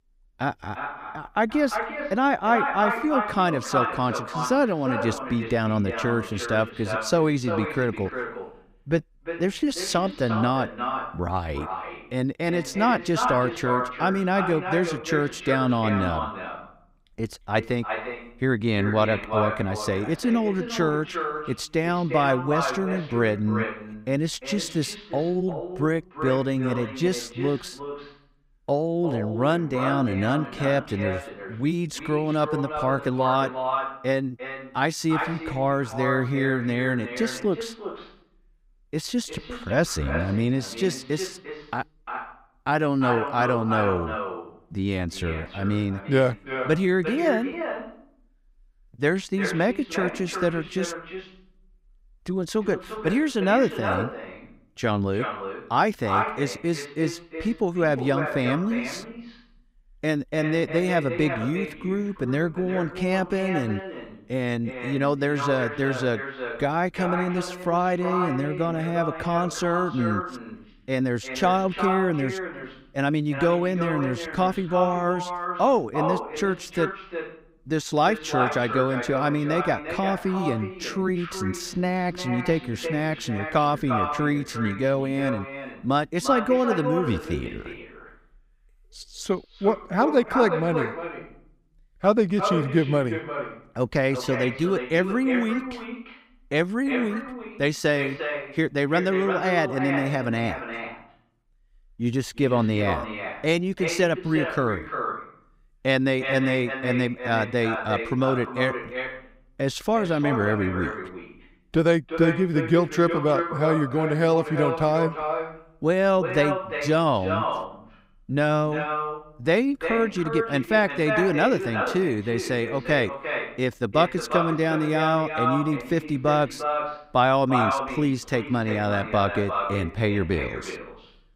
I, I i guess, and I, I, I feel kind of self conscious because I don't want to just beat down on the church and stuff because it's so easy to be critical. But there's just something not right, and and it's not just our church. I mean, I go. There's a church down on. Uh, it's I think here again. What I, what can I say? It's an older church. It's down by Western and Britain, and it's just this old brick building, and it just looks old and run down and unkept, and there's weeds growing up in the parking lot, and I see a few cars there, here, and there, and it just looks it's just depressing I mean it's just it's I I don't know I don't know the answer I mean yeah but here again there's these mega churches that are just doing so good but here's another thing John Luke I think is is is people who have young families and and they, they have a big youth group and they're going camping and and you know there's a there's a guy coming in this friday and they're going to have a concert and and there's child care and there's and i mean you go in there and there's coffee bars oh in this church that this life church i go into i mean they got coffee and treats and snacks and you take your snacks and your coffee and your treats and you go in and much, it's like going to the movie theater so what how do they collect money how do they get you to give money okay so they do it every week every week they say here they run their little ad and then they have an app you just give on the app and you can set up reoccurring and they and they and they uh, they uh, promote it er, as far as i remember every week do they, do they give you the guilt trip about how you're going to hell if you don't tithe well they don't no they encourage you to give in fact they do another thing too they say okay if the bucket's coming down the aisle and you need fifty bucks, by all means, please take money out of that bucket and pay your bills.